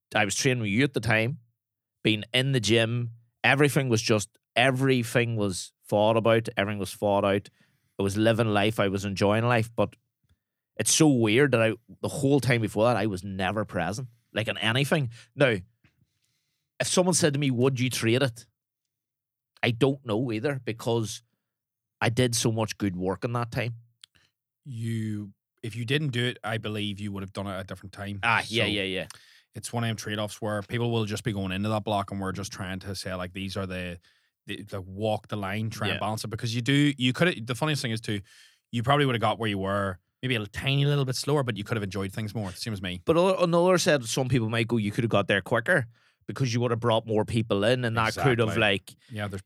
I was training with you at the time, being in the gym. Everything was just everything was thought about, everything was fought out. I was living life, I was enjoying life, but it's so weird that I the whole time before that I was never present. Like in anything. Now, if someone said to me, Would you trade it? I don't know either because I did so much good work in that time. You if you didn't do it, I believe you would have done it at a different time. Ah, yeah, so. yeah, yeah. It's one of them trade offs where people will just be going into that block, and we're just trying to say like these are the, the, the walk the line, trying to yeah. balance it because you do you could the funniest thing is too, you probably would have got where you were maybe a little tiny little bit slower, but you could have enjoyed things more. It seems as me. But another said some people might go you could have got there quicker because you would have brought more people in, and that exactly. could have like yeah,